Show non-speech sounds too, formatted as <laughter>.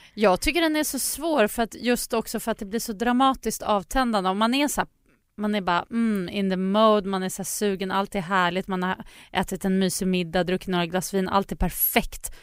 <laughs> jag tycker den är så svår, för att just också för att det blir så dramatiskt avtändande. Om man är så här, man är bara mm, in the mode, man är så sugen, allt är härligt. Man har ätit en mysig middag, druckit några glas vin, allt är perfekt.